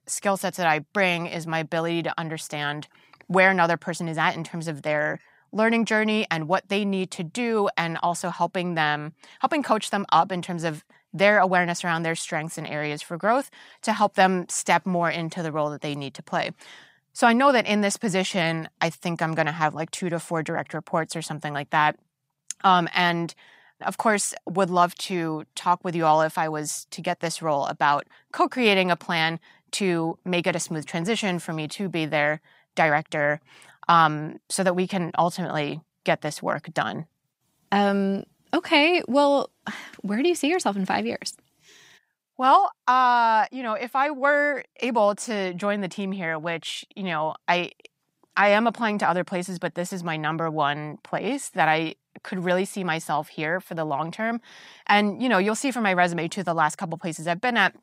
skill sets that I bring is my ability to understand. Where another person is at in terms of their learning journey and what they need to do, and also helping them, helping coach them up in terms of their awareness around their strengths and areas for growth to help them step more into the role that they need to play. So, I know that in this position, I think I'm gonna have like two to four direct reports or something like that. Um, and of course, would love to talk with you all if I was to get this role about co creating a plan to make it a smooth transition for me to be there director um, so that we can ultimately get this work done um okay well where do you see yourself in five years well uh, you know if I were able to join the team here which you know I I am applying to other places but this is my number one place that I could really see myself here for the long term and you know you'll see from my resume to the last couple places I've been at